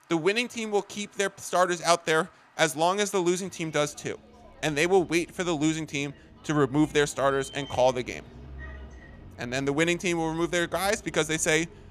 the winning team will keep their starters out there as long as the losing team does too and they will wait for the losing team to remove their starters and call the game and then the winning team will remove their guys because they say